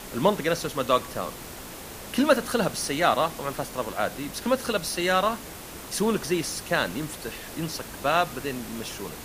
المنطقه نفسها اسمها دوغ تاون كل ما تدخلها بالسياره طبعا فاست ترافل عادي بس كل ما تدخلها بالسياره يسوون لك زي السكان ينفتح ينسك باب بعدين يمشونك